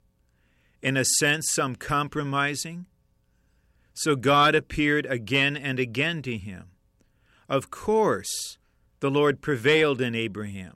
in a sense some compromising so god appeared again and again to him of course the lord prevailed in abraham.